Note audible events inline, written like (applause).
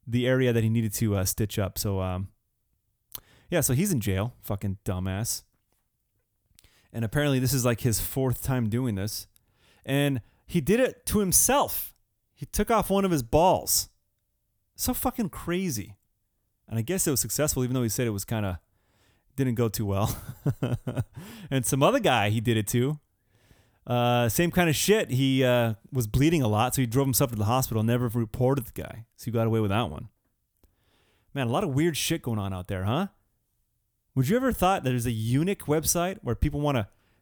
the area that he needed to uh, stitch up. So, um, yeah, so he's in jail. Fucking dumbass. And apparently, this is like his fourth time doing this. And he did it to himself. He took off one of his balls. So fucking crazy. And I guess it was successful, even though he said it was kind of didn't go too well (laughs) and some other guy he did it too uh same kind of shit he uh was bleeding a lot so he drove himself to the hospital and never reported the guy so he got away with that one man a lot of weird shit going on out there huh would you ever thought that there's a unique website where people want to